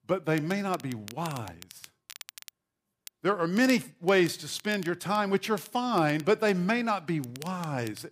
but they may not be wise. There are many ways to spend your time which are fine, but they may not be wise.